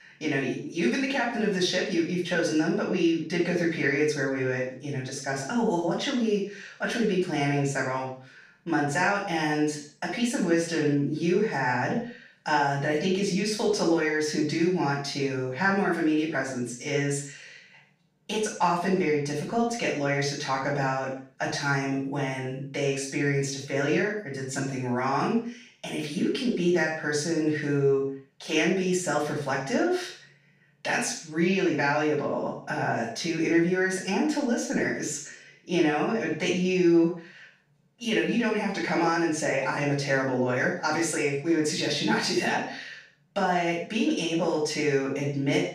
you know you've been the captain of the ship you, you've chosen them but we did go through periods where we would you know discuss oh well, what should we what should we be planning several months out and a piece of wisdom you had uh, that I think is useful to lawyers who do want to have more of a media presence is it's often very difficult to get lawyers to talk about a time when they experienced a failure or did something wrong. And if you can be that person who can be self reflective, that's really valuable uh, to interviewers and to listeners, you know, that you. You know, you don't have to come on and say, "I am a terrible lawyer." Obviously, we would suggest you not do that. But being able to admit